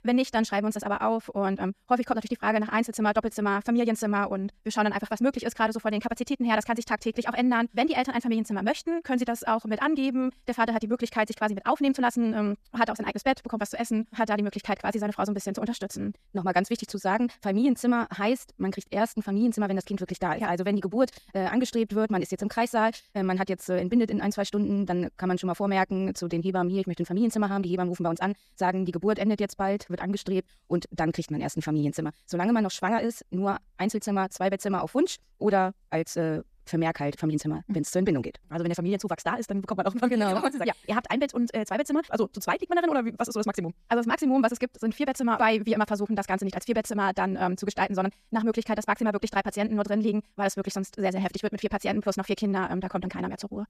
Wenn nicht, dann schreiben wir uns das aber auf. Und ähm, häufig kommt natürlich die Frage nach Einzelzimmer, Doppelzimmer, Familienzimmer und wir schauen dann einfach, was möglich ist, gerade so von den Kapazitäten her. Das kann sich tagtäglich auch ändern. Wenn die Eltern ein Familienzimmer möchten, können sie das auch mit angeben. Der Vater hat die Möglichkeit, sich quasi mit aufnehmen zu lassen, ähm, hat auch sein eigenes Bett, bekommt was zu essen, hat da die Möglichkeit, quasi seine Frau so ein bisschen zu unterstützen. Nochmal ganz wichtig zu sagen, Familienzimmer heißt, man kriegt erst ein Familienzimmer, wenn das Kind wirklich da ist. Ja. Also wenn die Geburt äh, angestrebt wird, man ist jetzt im Kreissaal äh, man hat jetzt äh, entbindet in ein, zwei Stunden, dann kann man schon mal vormerken zu den Hebammen, hier, ich möchte ein Familienzimmer haben. Die Hebammen rufen bei uns an, sagen, die Geburt endet jetzt bald, wird angestrebt und dann kriegt man erst ein Familienzimmer. Solange man noch schwanger ist, nur... Einzelzimmer, Zwei Bettzimmer auf Wunsch oder als äh, vermerk halt Familienzimmer, wenn es mhm. zur Entbindung geht. Also wenn der Familienzuwachs da ist, dann bekommt man auch ein Familienzimmer. Genau. ja, ihr habt ein Bett und äh, zwei Bettzimmer Also zu zweit liegt man darin oder wie, was ist so das Maximum? Also das Maximum, was es gibt, sind vier Bettzimmer weil wir immer versuchen, das Ganze nicht als Vierbettzimmer dann ähm, zu gestalten, sondern nach Möglichkeit, dass maximal wirklich drei Patienten nur drin liegen, weil es wirklich sonst sehr, sehr heftig wird mit vier Patienten plus noch vier Kinder. Ähm, da kommt dann keiner mehr zur Ruhe.